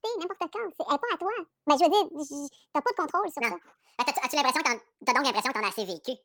n'importe quand. C'est... Elle n'est pas à toi. Ben, je veux dire, je... t'as pas de contrôle sur non. ça. Ben, tu as-tu l'impression que t'en. T'as donc l'impression que tu en as assez vécu, ouais.